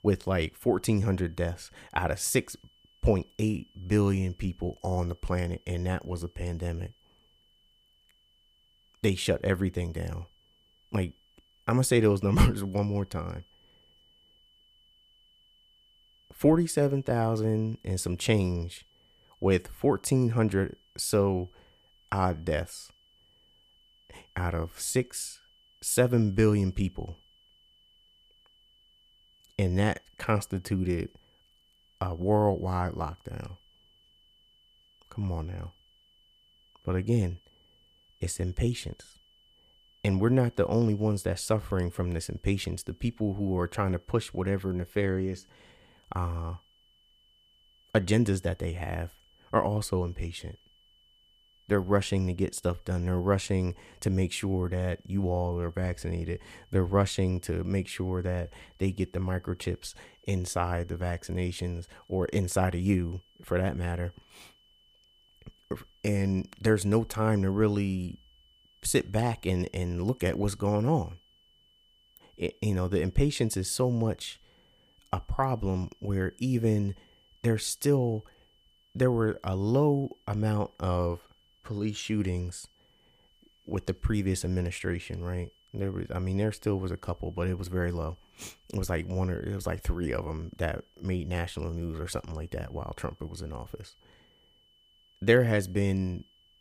with like fourteen hundred deaths out of six point eight billion people on the planet, and that was a pandemic. They shut everything down. Like, I'ma say those numbers one more time. 47,000 and some change with 1,400 so odd deaths out of six, seven billion people. And that constituted a worldwide lockdown. Come on now. But again, it's impatience. And we're not the only ones that's suffering from this impatience. The people who are trying to push whatever nefarious uh agendas that they have are also impatient. They're rushing to get stuff done. They're rushing to make sure that you all are vaccinated. They're rushing to make sure that they get the microchips inside the vaccinations or inside of you for that matter. And there's no time to really sit back and, and look at what's going on. It, you know, the impatience is so much a problem where even there's still there were a low amount of police shootings with the previous administration right there was I mean there still was a couple but it was very low. It was like one or it was like three of them that made national news or something like that while Trump was in office. There has been